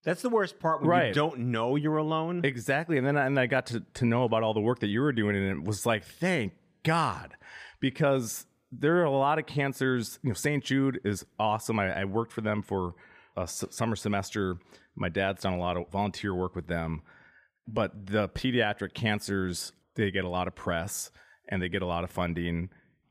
That's the worst part when right. you don't know you're alone. Exactly. And then I, and I got to to know about all the work that you were doing, and it was like thank God because there are a lot of cancers. You know, St. Jude is awesome. I, I worked for them for. S- summer semester my dad's done a lot of volunteer work with them but the pediatric cancers they get a lot of press and they get a lot of funding